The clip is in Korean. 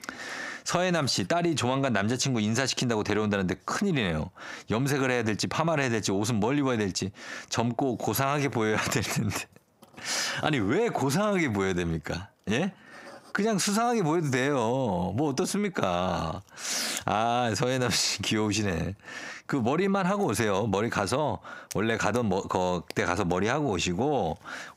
서해남씨, 딸이 조만간 남자친구 인사시킨다고 데려온다는데 큰일이네요. 염색을 해야 될지 파마를 해야 될지 옷은 뭘 입어야 될지 젊고 고상하게 보여야 되는데. 아니, 왜 고상하게 보여야 됩니까? 예? 그냥 수상하게 보여도 돼요. 뭐, 어떻습니까? 아, 서예남 씨, 귀여우시네. 그, 머리만 하고 오세요. 머리 가서, 원래 가던 거, 그때 가서 머리 하고 오시고,